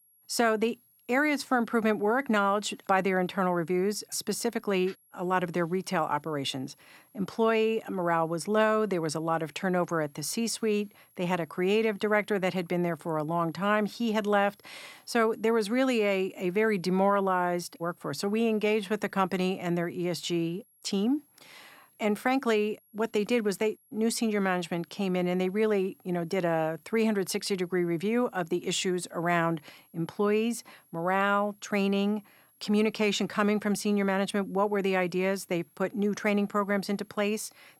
so the Areas for improvement were acknowledged by their internal reviews, specifically a lot of their retail operations. Employee morale was low. There was a lot of turnover at the C suite. They had a creative director that had been there for a long time, he had left. So there was really a, a very demoralized workforce. So we engaged with the company and their ESG team. And frankly, what they did was they new senior management came in and they really, you know, did a 360 degree review of the issues around employees, morale, training, communication coming from senior management. What were the ideas? They put new training programs into place.